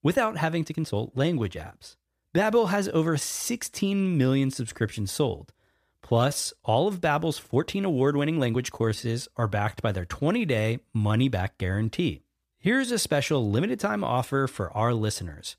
without having to consult language apps. Babel has over 16 million subscriptions sold. Plus, all of Babel's 14 award-winning language courses are backed by their 20-day money-back guarantee. Here's a special limited-time offer for our listeners.